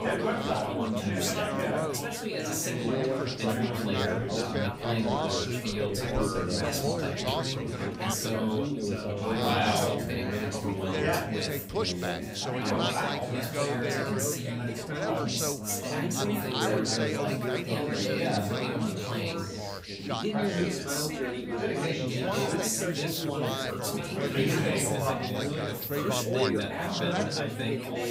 public hospitals, upgrading our roads. And infrastructure are not spent on lawsuits that they know that some lawyers also going to profit on. Uh, so there is a pushback. So it's not like you go there and and, and whatever. So uh, I would say over ninety percent of these claims bills are shot down. The ones that usually survive are politically charged, like uh, Trayvon Martin. So that's